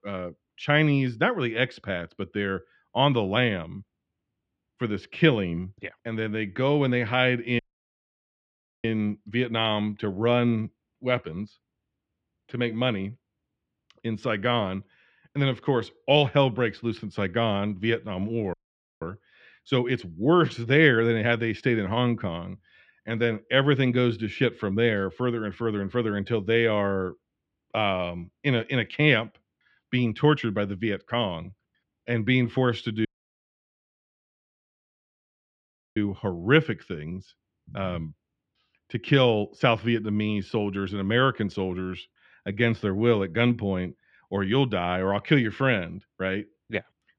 Chinese—not really expats, but they're on the lam. For this killing, yeah. and then they go and they hide in Vietnam to run weapons to make money in Saigon. And then, of course, all hell breaks loose in Saigon, Vietnam War. So it's worse there than it had they stayed in Hong Kong. And then everything goes to shit from there further and further and further until they are um in a in a camp being tortured by the Viet Cong and being forced to do horrific things. Um to kill South Vietnamese soldiers and American soldiers against their will at gunpoint or you'll die or I'll kill your friend right yeah